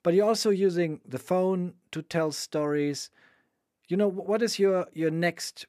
But you're also using the phone to tell stories. You know what is your your next